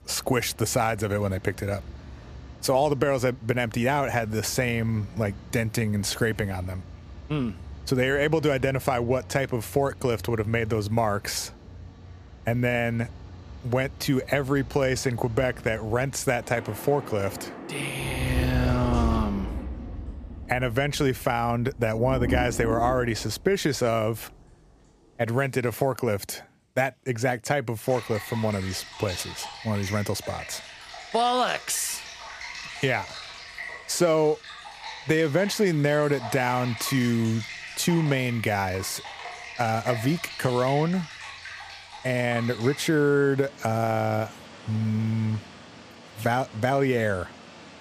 squished the sides of it when they picked it up so all the barrels that had been emptied out had the same like denting and scraping on them mm. so they were able to identify what type of forklift would have made those marks and then went to every place in quebec that rents that type of forklift damn and eventually found that one of the guys they were already suspicious of had rented a forklift that exact type of forklift from one of these places, one of these rental spots. Bollocks. Yeah. So they eventually narrowed it down to two main guys uh, Avik Caron and Richard uh, Val- Valier.